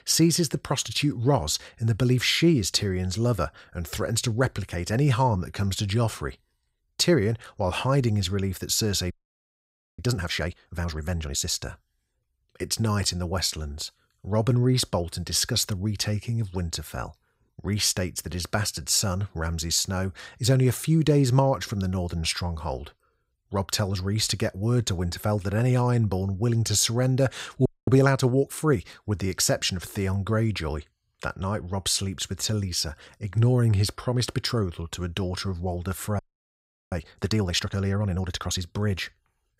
seizes the prostitute Roz in the belief she is Tyrion's lover and threatens to replicate any harm that comes to Joffrey. Tyrion, while hiding his relief that Cersei doesn't have Shay, vows revenge on his sister. It's night in the Westlands. Rob and Reese Bolton discuss the retaking of Winterfell. Reese states that his bastard son Ramsay Snow is only a few days' march from the northern stronghold. Rob tells Reese to get word to Winterfell that any Ironborn willing to surrender will be allowed to walk free, with the exception of Theon Greyjoy. That night, Rob sleeps with Talisa, ignoring his promised betrothal to a daughter of Walder Frey. The deal they struck earlier on in order to cross his bridge.